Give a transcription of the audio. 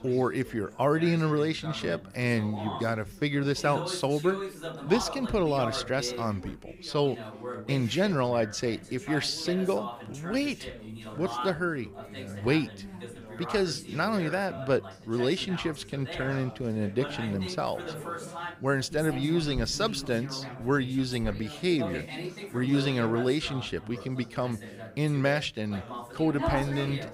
or if you're already in a relationship and you've got to figure this out sober this can put a lot of stress on people so in general i'd say if you're single wait what's the hurry wait because not only that, but relationships can turn into an addiction themselves, where instead of using a substance, we're using a behavior. We're using a relationship. We can become enmeshed and codependent